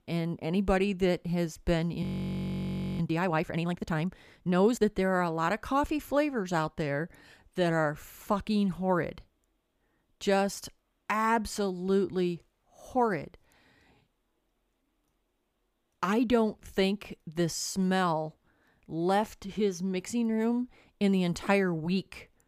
and anybody that has been in DIY for any length of time knows that there are a lot of coffee flavors out there that are fucking horrid. Just absolutely horrid. I don't think the smell left his mixing room in the entire week